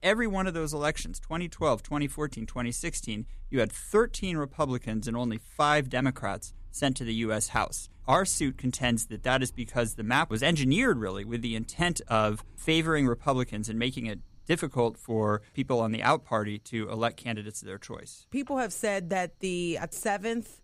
every one of those elections, 2012, 2014, 2016, you had 13 Republicans and only five Democrats sent to the U.S. House. Our suit contends that that is because the map was engineered, really, with the intent of favoring Republicans and making it difficult for people on the out party to elect candidates of their choice. People have said that the 7th